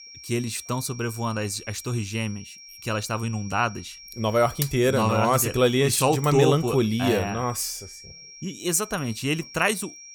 que eles estão sobrevoando as, as Torres Gêmeas. Que elas estavam inundadas. Nova York inteira. Nova Nossa, York inteira. aquilo ali ele é soltou, de uma melancolia. É. Nossa assim. e Exatamente. E ele traz o,